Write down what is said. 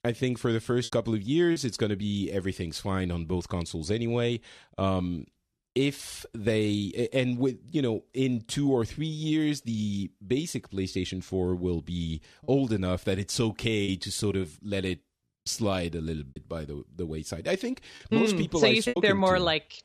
i think for the first couple of years it's gonna be everything's fine on both consoles anyway um if they and with you know in two or three years the basic playstation 4 will be old enough that it's okay to sort of let it slide a little bit by the the wayside i think most mm. people so I've you think they're more to, like